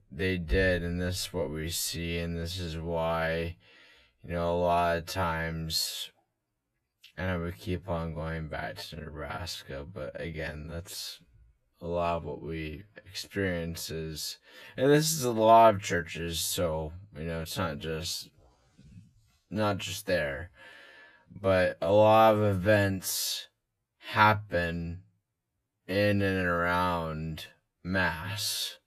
they did and this is what we see and this is why you know a lot of times and i would keep on going back to nebraska but again that's a lot of what we experiences and this is a lot of churches so you know it's not just not just there but a lot of events happen in and around mass